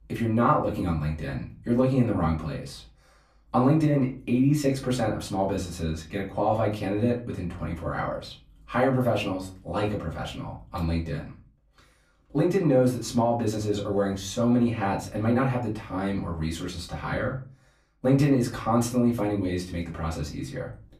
if you're not looking on LinkedIn, you're looking in the wrong place. On LinkedIn, 86% of small businesses get a qualified candidate within 24 hours. Hire professionals like a professional on LinkedIn. LinkedIn knows that small businesses are wearing so many hats and might not have the time or resources to hire. LinkedIn is constantly finding ways to make the process easier.